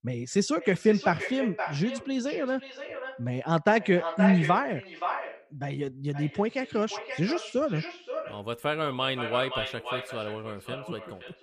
Mais c'est sûr que film par film, j'ai eu du plaisir. Là. Mais en tant qu'univers, il ben, y, y a des points qui accrochent. C'est juste ça. Là. On va te faire un mind wipe à chaque fois que tu vas aller voir un film, tu vas être content.